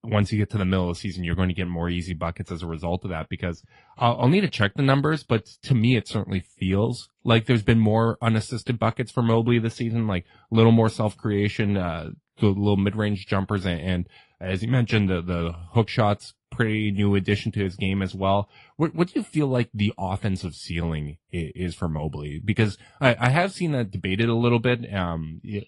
once you get to the middle of the season, you're going to get more easy buckets as a result of that, because I'll, I'll need to check the numbers. But to me, it certainly feels like there's been more unassisted buckets for Mobley this season, like a little more self-creation, uh, the little mid range jumpers and, and as you mentioned the, the hook shots pretty new addition to his game as well what, what do you feel like the offensive ceiling is for mobley because i, I have seen that debated a little bit um,